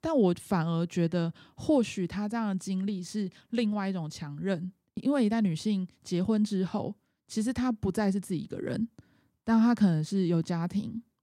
但我反而觉得，或许他这样的经历是另外一种强韧，因为一旦女性结婚之后，其实她不再是自己一个人，但她可能是有家庭。